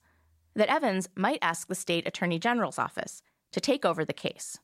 that Evans might ask the state attorney general's office to take over the case.